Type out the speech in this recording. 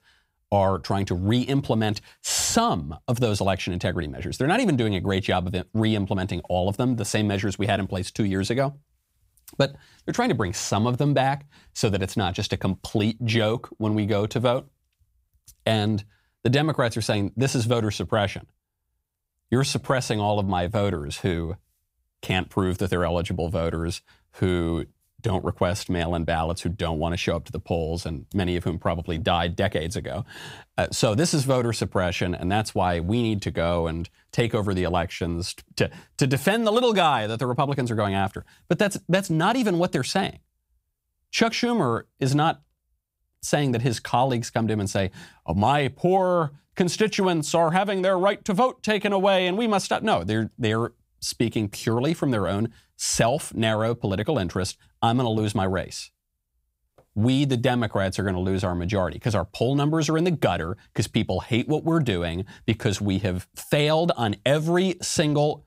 Are trying to re implement some of those election integrity measures. They're not even doing a great job of re implementing all of them, the same measures we had in place two years ago. But they're trying to bring some of them back so that it's not just a complete joke when we go to vote. And the Democrats are saying this is voter suppression. You're suppressing all of my voters who can't prove that they're eligible voters, who don't request mail-in ballots. Who don't want to show up to the polls, and many of whom probably died decades ago. Uh, so this is voter suppression, and that's why we need to go and take over the elections to to defend the little guy that the Republicans are going after. But that's that's not even what they're saying. Chuck Schumer is not saying that his colleagues come to him and say, oh, "My poor constituents are having their right to vote taken away, and we must stop." No, they're they're. Speaking purely from their own self narrow political interest, I'm going to lose my race. We, the Democrats, are going to lose our majority because our poll numbers are in the gutter because people hate what we're doing because we have failed on every single